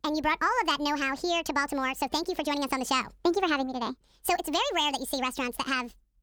and you brought all of that know-how here to Baltimore. So thank you for joining us on the show. Thank you for having me today. So it's very rare that you see restaurants that have